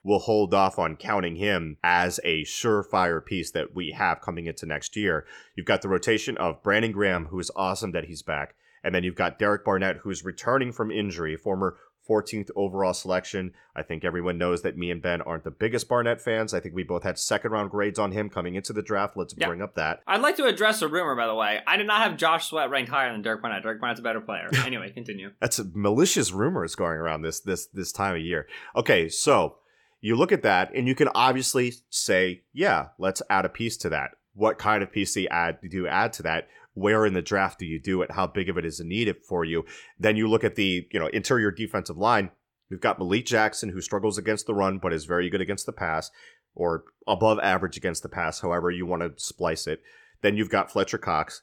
will hold off on counting him as a surefire piece that we have coming into next year. You've got the rotation of Brandon Graham, who is awesome that he's back. And then you've got Derek Barnett who is returning from injury, former fourteenth overall selection. I think everyone knows that me and Ben aren't the biggest Barnett fans. I think we both had second round grades on him coming into the draft. Let's yep. bring up that. I'd like to address a rumor by the way. I did not have Josh Sweat ranked higher than Derek Barnett. Derek Barnett's a better player. anyway, continue. That's a malicious rumors going around this this this time of year. Okay, so you look at that, and you can obviously say, "Yeah, let's add a piece to that. What kind of piece do you, add, do you add to that? Where in the draft do you do it? How big of it is needed for you?" Then you look at the you know interior defensive line. you have got Malik Jackson, who struggles against the run but is very good against the pass, or above average against the pass. However, you want to splice it. Then you've got Fletcher Cox.